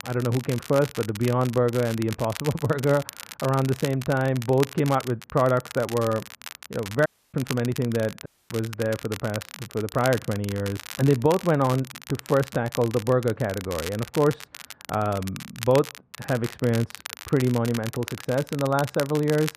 I don't know who came first, but the Beyond Burger and the Impossible Burger around the same time both came out with products that were you know very different from anything that that was there for the past for the prior 20 years and they both went on to first tackle the burger category and of course um, both have experienced pretty monumental success in the last several years